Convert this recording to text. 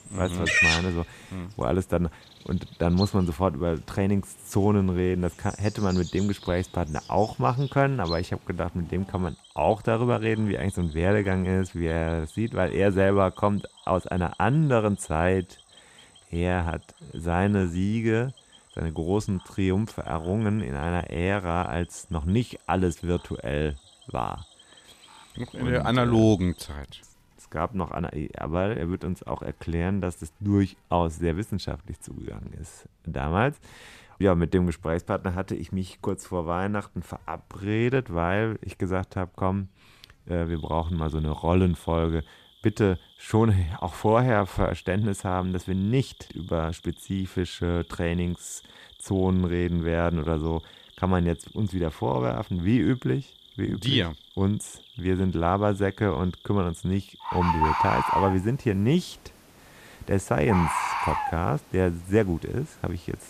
mhm. weißt du, was ich meine, so, mhm. wo alles dann, und dann muss man sofort über Trainingszonen reden. Das kann, hätte man mit dem Gesprächspartner auch machen können. Aber ich habe gedacht, mit dem kann man auch darüber reden, wie eigentlich so ein Werdegang ist, wie er es sieht, weil er selber kommt aus einer anderen Zeit. Er hat seine Siege, seine großen Triumphe errungen in einer Ära, als noch nicht alles virtuell war. Noch in Und, der analogen äh, Zeit es gab noch einer aber er wird uns auch erklären dass das durchaus sehr wissenschaftlich zugegangen ist damals ja mit dem Gesprächspartner hatte ich mich kurz vor weihnachten verabredet weil ich gesagt habe komm wir brauchen mal so eine rollenfolge bitte schon auch vorher verständnis haben dass wir nicht über spezifische trainingszonen reden werden oder so kann man jetzt uns wieder vorwerfen wie üblich wie üblich ja. uns wir sind Labersäcke und kümmern uns nicht um die Details, aber wir sind hier nicht der Science Podcast, der sehr gut ist. habe ich